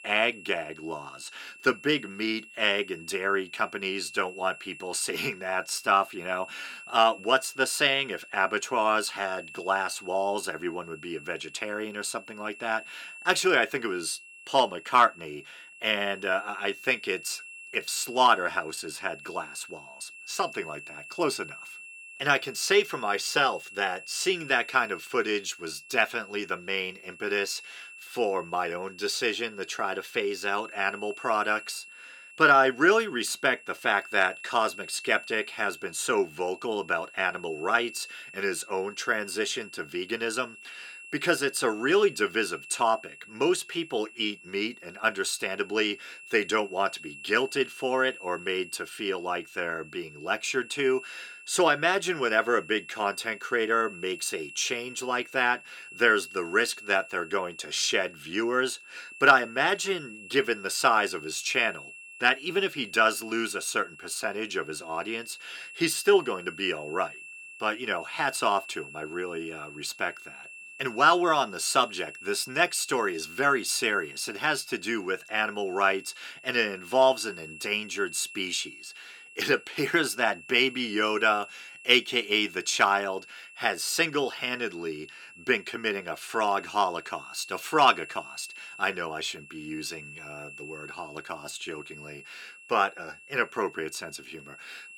ag gag laws. The big meat, egg, and dairy companies don't want people seeing that stuff, you know? Uh, what's the saying? If abattoirs had glass walls, everyone would be a vegetarian or something like that. Actually, I think it was. Paul McCartney, and uh, I think it's if slaughterhouses had glass walls, something like that, close enough. And I can say for myself that seeing that kind of footage was definitely the main impetus for my own decision to try to phase out animal products. But I really respect the fact that Cosmic Skeptic has been so vocal about animal rights and his own transition to veganism because it's a really divisive topic. Most people eat meat and understandably they don't want to be guilted for it or made to feel like they're being lectured to. So I imagine whenever a big content creator makes a change like that, there's the risk that they're going to shed viewers. But I imagine, given the size of his channel, that even if he does lose a certain percentage of his audience, he's still going to be all right. But, you know, hats off to him. I really uh, respect that. And while we're on the subject, this next story is very serious. It has to do with animal rights and it involves an endangered species. It appears that Baby Yoda, aka the child, has single handedly been committing a frog holocaust, a frogacost. I know I shouldn't be using uh, the word holocaust jokingly, but an uh, inappropriate sense of humor.